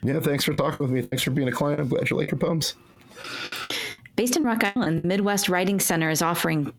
Yeah, thanks for talking with me. Thanks for being a client. I'm glad you like your poems. Based in Rock Island, the Midwest Writing Center is offering